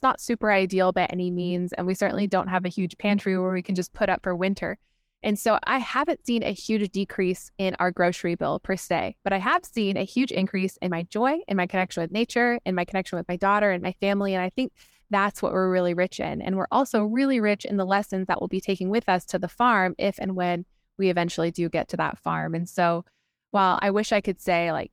not super ideal by any means. And we certainly don't have a huge pantry where we can just put up for winter. And so I haven't seen a huge decrease in our grocery bill per se, but I have seen a huge increase in my joy, in my connection with nature, in my connection with my daughter and my family. And I think. That's what we're really rich in. And we're also really rich in the lessons that we'll be taking with us to the farm if and when we eventually do get to that farm. And so, while I wish I could say,